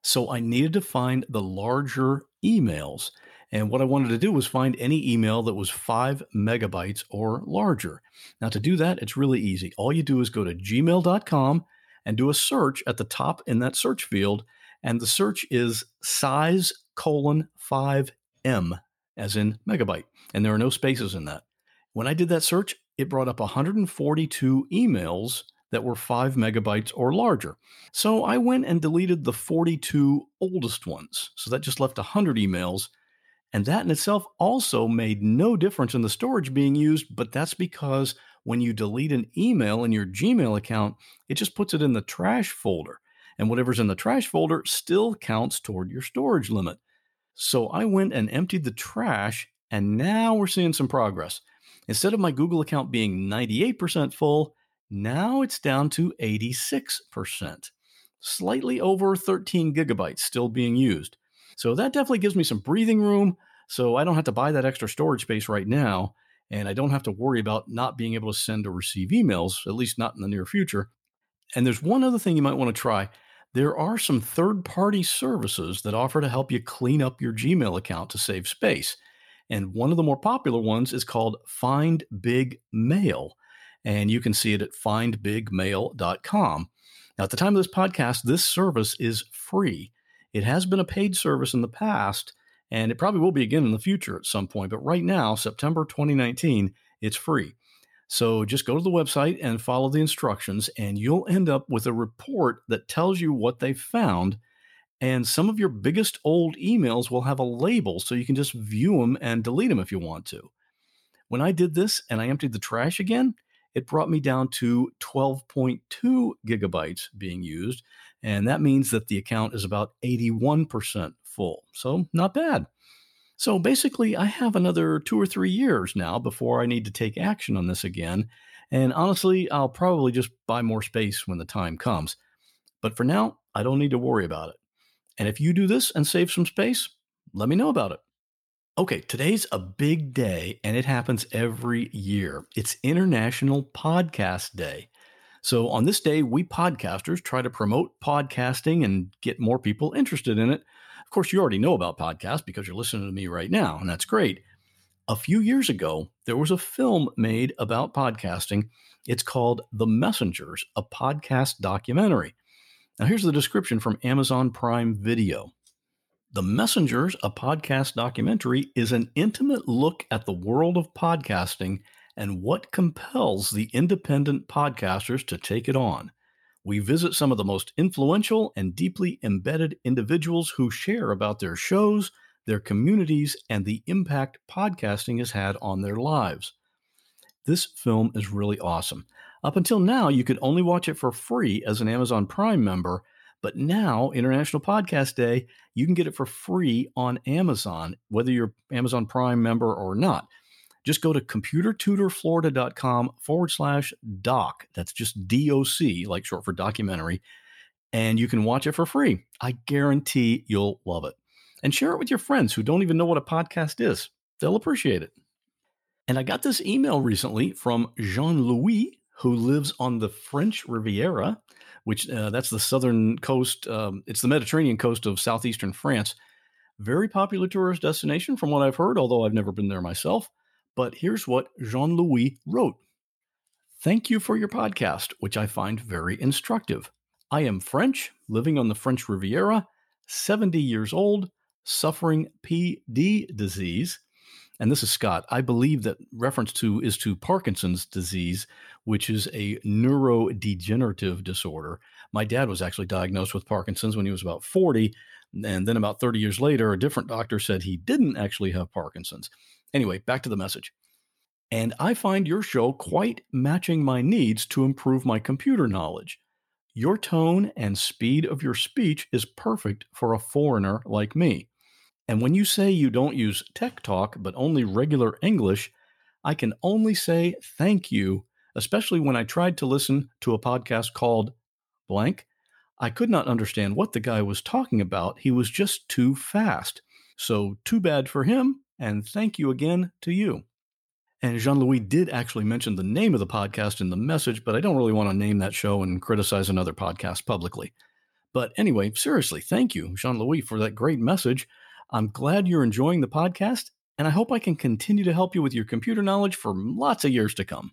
So I needed to find the larger emails and what i wanted to do was find any email that was 5 megabytes or larger now to do that it's really easy all you do is go to gmail.com and do a search at the top in that search field and the search is size colon 5m as in megabyte and there are no spaces in that when i did that search it brought up 142 emails that were 5 megabytes or larger so i went and deleted the 42 oldest ones so that just left 100 emails and that in itself also made no difference in the storage being used, but that's because when you delete an email in your Gmail account, it just puts it in the trash folder. And whatever's in the trash folder still counts toward your storage limit. So I went and emptied the trash, and now we're seeing some progress. Instead of my Google account being 98% full, now it's down to 86%, slightly over 13 gigabytes still being used. So, that definitely gives me some breathing room. So, I don't have to buy that extra storage space right now. And I don't have to worry about not being able to send or receive emails, at least not in the near future. And there's one other thing you might want to try. There are some third party services that offer to help you clean up your Gmail account to save space. And one of the more popular ones is called Find Big Mail. And you can see it at findbigmail.com. Now, at the time of this podcast, this service is free. It has been a paid service in the past, and it probably will be again in the future at some point. But right now, September 2019, it's free. So just go to the website and follow the instructions, and you'll end up with a report that tells you what they found. And some of your biggest old emails will have a label so you can just view them and delete them if you want to. When I did this and I emptied the trash again, it brought me down to 12.2 gigabytes being used. And that means that the account is about 81% full. So, not bad. So, basically, I have another two or three years now before I need to take action on this again. And honestly, I'll probably just buy more space when the time comes. But for now, I don't need to worry about it. And if you do this and save some space, let me know about it. Okay, today's a big day and it happens every year. It's International Podcast Day. So, on this day, we podcasters try to promote podcasting and get more people interested in it. Of course, you already know about podcasts because you're listening to me right now, and that's great. A few years ago, there was a film made about podcasting. It's called The Messengers, a podcast documentary. Now, here's the description from Amazon Prime Video. The Messengers, a podcast documentary, is an intimate look at the world of podcasting and what compels the independent podcasters to take it on. We visit some of the most influential and deeply embedded individuals who share about their shows, their communities, and the impact podcasting has had on their lives. This film is really awesome. Up until now, you could only watch it for free as an Amazon Prime member but now international podcast day you can get it for free on amazon whether you're amazon prime member or not just go to computertutorflorida.com forward slash doc that's just doc like short for documentary and you can watch it for free i guarantee you'll love it and share it with your friends who don't even know what a podcast is they'll appreciate it and i got this email recently from jean-louis who lives on the french riviera which uh, that's the southern coast um, it's the mediterranean coast of southeastern france very popular tourist destination from what i've heard although i've never been there myself but here's what jean-louis wrote thank you for your podcast which i find very instructive i am french living on the french riviera 70 years old suffering pd disease and this is Scott. I believe that reference to is to Parkinson's disease, which is a neurodegenerative disorder. My dad was actually diagnosed with Parkinson's when he was about 40. And then about 30 years later, a different doctor said he didn't actually have Parkinson's. Anyway, back to the message. And I find your show quite matching my needs to improve my computer knowledge. Your tone and speed of your speech is perfect for a foreigner like me. And when you say you don't use tech talk, but only regular English, I can only say thank you, especially when I tried to listen to a podcast called Blank. I could not understand what the guy was talking about. He was just too fast. So, too bad for him. And thank you again to you. And Jean Louis did actually mention the name of the podcast in the message, but I don't really want to name that show and criticize another podcast publicly. But anyway, seriously, thank you, Jean Louis, for that great message. I'm glad you're enjoying the podcast, and I hope I can continue to help you with your computer knowledge for lots of years to come.